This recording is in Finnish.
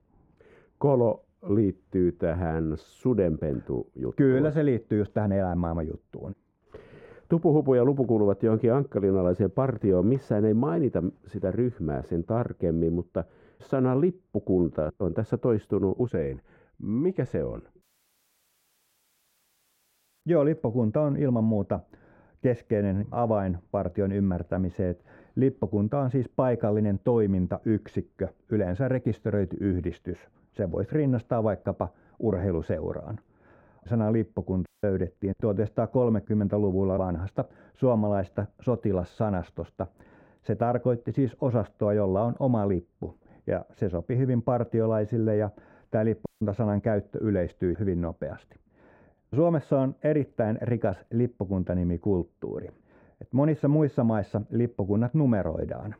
Kolo liittyy tähän juttuun? Kyllä se liittyy just tähän eläinmaailman juttuun. Tupuhupu ja lupu kuuluvat johonkin ankkalinalaiseen partioon. Missään ei mainita sitä ryhmää sen tarkemmin, mutta sana lippukunta on tässä toistunut usein. Mikä se on, Joo, lippukunta on ilman muuta keskeinen avain partion ymmärtämiseen. Lippukunta on siis paikallinen toimintayksikkö, yleensä rekisteröity yhdistys. Se voisi rinnastaa vaikkapa urheiluseuraan sana lippukunta löydettiin 1930-luvulla vanhasta suomalaista sotilassanastosta. Se tarkoitti siis osastoa, jolla on oma lippu ja se sopi hyvin partiolaisille ja tämä lippukuntasanan käyttö yleistyi hyvin nopeasti. Suomessa on erittäin rikas lippukuntanimikulttuuri. Monissa muissa maissa lippukunnat numeroidaan,